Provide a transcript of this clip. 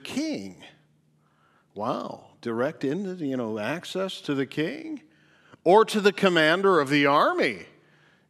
king. Wow. Direct the, you know, access to the king or to the commander of the army.